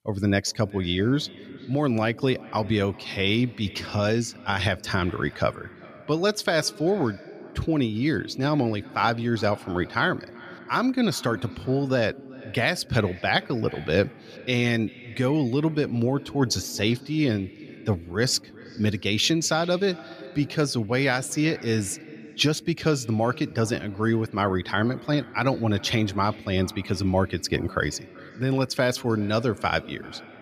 over the next couple of years more than likely i'll be okay because i have time to recover but let's fast forward 20 years now i'm only five years out from retirement i'm going to start to pull that gas pedal back a little bit and go a little bit more towards the safety and the risk mitigation side of it because the way i see it is just because the market doesn't agree with my retirement plan I don't want to change my plans because the market's getting crazy and then let's fast forward another 5 years